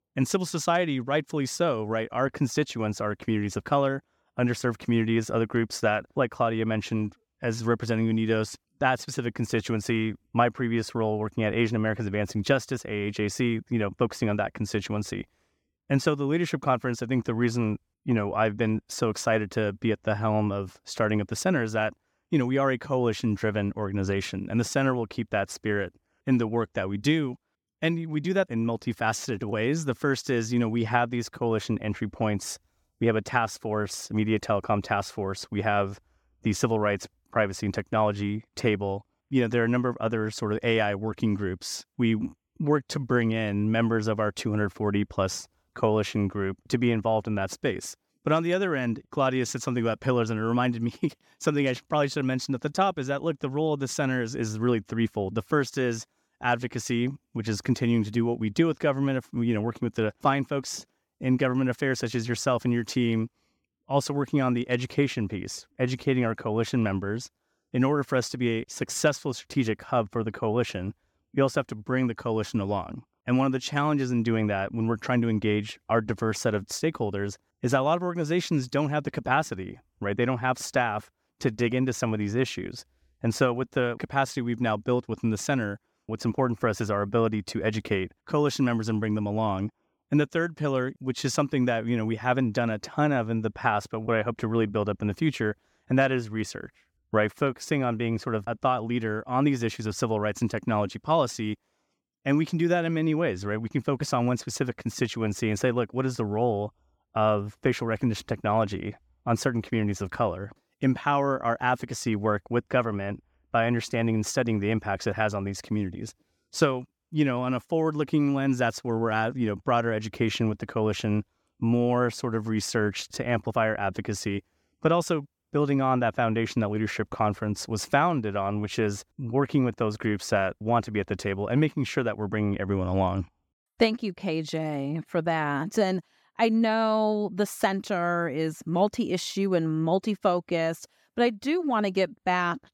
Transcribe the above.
And civil society, rightfully so, right? Our constituents are communities of color underserved communities other groups that like Claudia mentioned as representing Unidos that specific constituency my previous role working at Asian Americans Advancing Justice AAJC you know focusing on that constituency and so the leadership conference i think the reason you know i've been so excited to be at the helm of starting up the center is that you know we are a coalition driven organization and the center will keep that spirit in the work that we do and we do that in multifaceted ways the first is you know we have these coalition entry points we have a task force a media telecom task force we have the civil rights privacy and technology table you know there are a number of other sort of ai working groups we work to bring in members of our 240 plus coalition group to be involved in that space but on the other end claudia said something about pillars and it reminded me something i probably should have mentioned at the top is that look the role of the center is, is really threefold the first is advocacy which is continuing to do what we do with government if, you know working with the fine folks in government affairs such as yourself and your team also working on the education piece educating our coalition members in order for us to be a successful strategic hub for the coalition we also have to bring the coalition along and one of the challenges in doing that when we're trying to engage our diverse set of stakeholders is that a lot of organizations don't have the capacity right they don't have staff to dig into some of these issues and so with the capacity we've now built within the center what's important for us is our ability to educate coalition members and bring them along and the third pillar which is something that you know we haven't done a ton of in the past but what i hope to really build up in the future and that is research right focusing on being sort of a thought leader on these issues of civil rights and technology policy and we can do that in many ways right we can focus on one specific constituency and say look what is the role of facial recognition technology on certain communities of color empower our advocacy work with government by understanding and studying the impacts it has on these communities so you know, on a forward looking lens, that's where we're at. You know, broader education with the coalition, more sort of research to amplify our advocacy, but also building on that foundation that Leadership Conference was founded on, which is working with those groups that want to be at the table and making sure that we're bringing everyone along. Thank you, KJ, for that. And I know the center is multi issue and multi focused, but I do want to get back